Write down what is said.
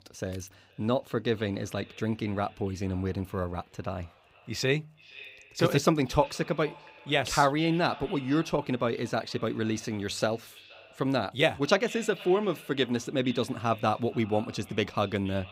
says, not forgiving is like drinking rat poison and waiting for a rat to die. you see, so there's if, something toxic about yes. carrying that, but what you're talking about is actually about releasing yourself. From that, yeah, which I guess is a form of forgiveness that maybe doesn't have that what we want, which is the big hug and the